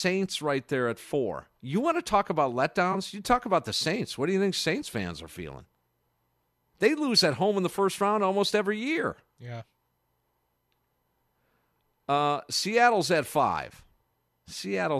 right there at four you want to talk about letdowns you talk about the saints what do you think saints fans are feeling they lose at home in the first round almost every year yeah uh, seattle's at five